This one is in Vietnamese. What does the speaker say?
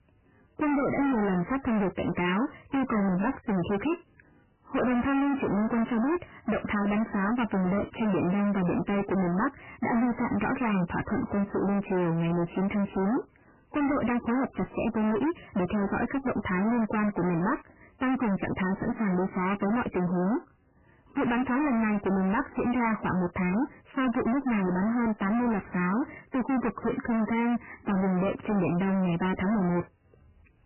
Quân đội đã nhiều lần phát thông điệp cảnh cáo, yêu cầu miền Bắc dừng khiêu khích. Hội đồng tham mưu trưởng liên quân cho biết, động thái bắn pháo vào vùng đệm trên biển Đông và biển Tây của miền Bắc đã vi phạm rõ ràng thỏa thuận quân sự liên triều ngày 19 tháng 9. Quân đội đang phối hợp chặt chẽ với Mỹ để theo dõi các động thái liên quan của miền Bắc, tăng cường trạng thái sẵn sàng đối phó với mọi tình huống. Vụ bắn pháo lần này của miền Bắc diễn ra khoảng một tháng sau vụ nước này bắn hơn 80 loạt pháo từ khu vực huyện Khâm Cang và bùng đệm trên Biển Đông ngày 3 tháng 11.